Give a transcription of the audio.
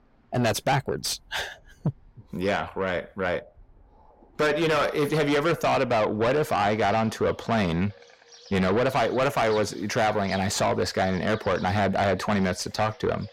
and that's backwards. yeah, right, right. But you know, if have you ever thought about what if I got onto a plane, you know, what if I, what if I was traveling and I saw this guy in an airport, and I had, I had twenty minutes to talk to him,